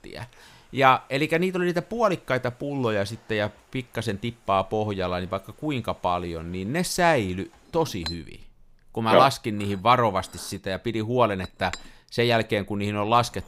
Ja, eli niitä oli niitä puolikkaita pulloja sitten, ja pikkasen tippaa pohjalla, niin vaikka kuinka paljon, niin ne säily tosi hyvin, kun mä Joo. laskin niihin varovasti sitä, ja pidi huolen, että sen jälkeen, kun niihin on